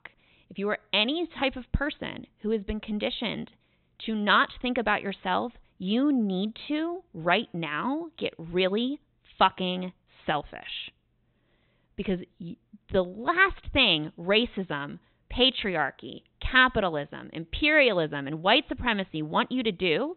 if you are any type of person who has been conditioned to not think about yourself, you need to right now get really fucking selfish. Because the last thing racism, patriarchy, capitalism, imperialism, and white supremacy want you to do